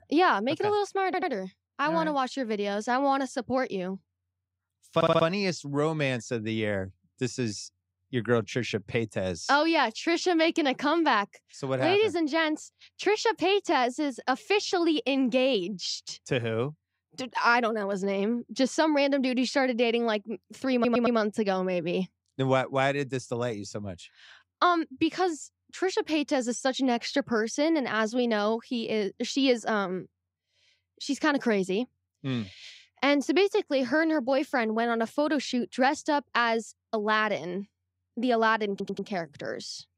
Yeah, make okay. it a little smarter. I wanna right. watch your videos, I wanna support you. Funniest romance of the year. This is your girl, Trisha Paytas. Oh, yeah, Trisha making a comeback. So, what Ladies happened? Ladies and gents, Trisha Paytas is officially engaged. To who? I don't know his name. Just some random dude he started dating like three months ago, maybe. And why? Why did this delight you so much? Um, because Trisha Paytas is such an extra person, and as we know, he is. She is. Um, she's kind of crazy. Mm. And so basically, her and her boyfriend went on a photo shoot dressed up as Aladdin, the Aladdin characters.